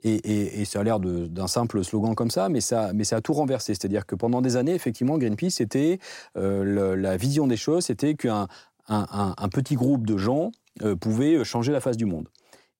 Et, et, et ça a l'air de, d'un simple slogan comme ça mais, ça, mais ça a tout renversé. C'est-à-dire que pendant des années, effectivement, Greenpeace, c'était euh, la, la vision des choses, c'était qu'un un, un, un petit groupe de gens euh, pouvait changer la face du monde.